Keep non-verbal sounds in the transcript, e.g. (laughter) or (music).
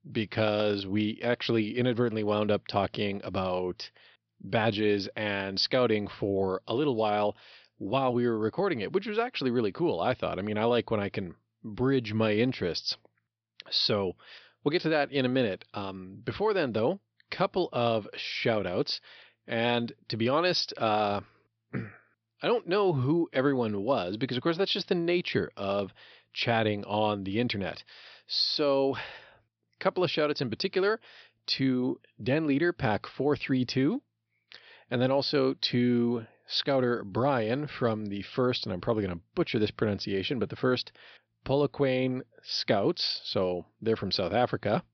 Because we actually inadvertently wound up talking about badges and scouting for a little while while we were recording it, which was actually really cool, I thought. I mean, I like when I can bridge my interests. So we'll get to that in a minute. Um, before then, though, a couple of shout outs. And to be honest, uh, (clears throat) I don't know who everyone was because, of course, that's just the nature of chatting on the internet. So couple of shout-outs in particular to den leader pack 432 and then also to scouter brian from the first and i'm probably going to butcher this pronunciation but the first Poloquane scouts so they're from south africa